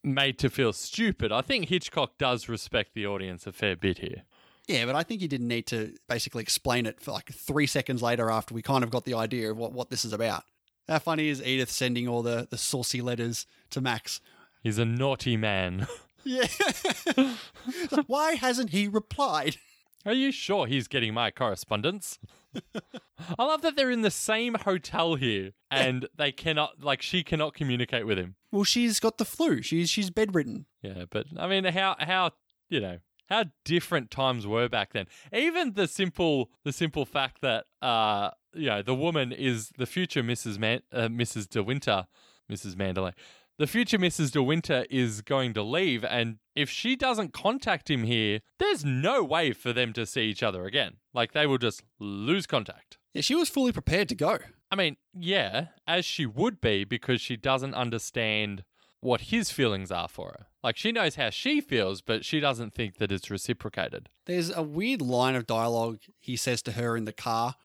made to feel stupid. I think Hitchcock does respect the audience a fair bit here. Yeah, but I think he didn't need to basically explain it for like three seconds later after we kind of got the idea of what, what this is about. How funny is Edith sending all the, the saucy letters to Max? He's a naughty man. Yeah. Why hasn't he replied? Are you sure he's getting my correspondence? I love that they're in the same hotel here, and yeah. they cannot, like, she cannot communicate with him. Well, she's got the flu; she's she's bedridden. Yeah, but I mean, how how you know how different times were back then. Even the simple the simple fact that uh, you know, the woman is the future Mrs. Man- uh, Mrs. De Winter, Mrs. Mandalay. The future Mrs. De Winter is going to leave and. If she doesn't contact him here, there's no way for them to see each other again. Like they will just lose contact. Yeah, she was fully prepared to go. I mean, yeah, as she would be because she doesn't understand what his feelings are for her. Like she knows how she feels, but she doesn't think that it's reciprocated. There's a weird line of dialogue he says to her in the car